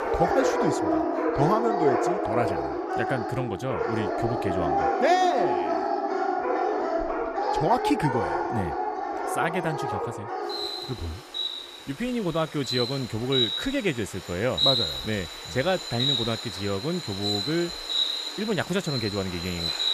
더할 수도 있습니다 더하면 더했지 덜하지 않아요 약간 그런 거죠 우리 교복 개조한 거네 정확히 그거예요 네. 싸게 단추 기억하세요? 그게 뭐예요? 유피이님 고등학교 지역은 교복을 크게 개조했을 거예요. 맞아요. 네, 음. 제가 다니는 고등학교 지역은 교복을 일본 야쿠자처럼 개조하는